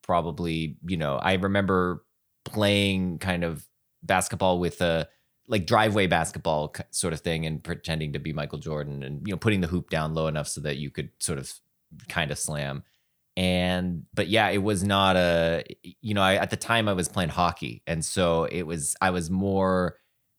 probably you know i remember playing kind of basketball with a like driveway basketball sort of thing and pretending to be Michael Jordan and you know putting the hoop down low enough so that you could sort of kind of slam and but yeah it was not a you know I, at the time I was playing hockey and so it was I was more